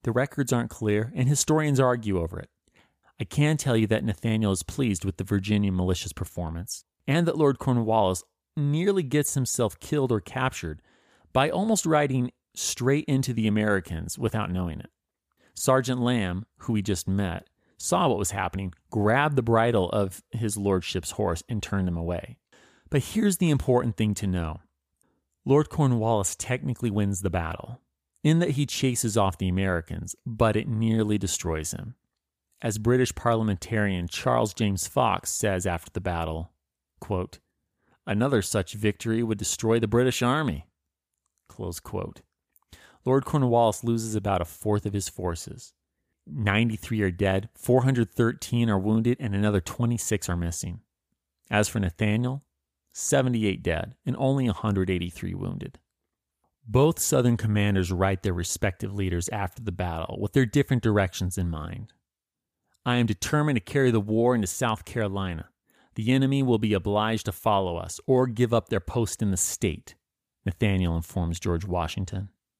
The records aren't clear, and historians argue over it. I can tell you that Nathaniel is pleased with the Virginia militia's performance, and that Lord Cornwallis nearly gets himself killed or captured by almost riding straight into the Americans without knowing it. Sergeant Lamb, who we just met, saw what was happening grabbed the bridle of his lordship's horse and turned them away but here's the important thing to know lord cornwallis technically wins the battle in that he chases off the americans but it nearly destroys him as british parliamentarian charles james fox says after the battle "another such victory would destroy the british army" lord cornwallis loses about a fourth of his forces 93 are dead, 413 are wounded, and another 26 are missing. As for Nathaniel, 78 dead, and only 183 wounded. Both Southern commanders write their respective leaders after the battle with their different directions in mind. I am determined to carry the war into South Carolina. The enemy will be obliged to follow us or give up their post in the state, Nathaniel informs George Washington.